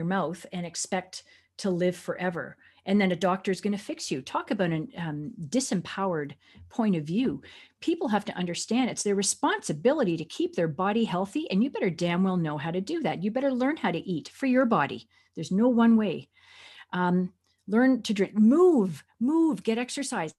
mouth and expect to live forever and then a doctor is going to fix you. Talk about a um, disempowered point of view. People have to understand it's their responsibility to keep their body healthy. And you better damn well know how to do that. You better learn how to eat for your body. There's no one way. Um, learn to drink. Move, move, get exercise.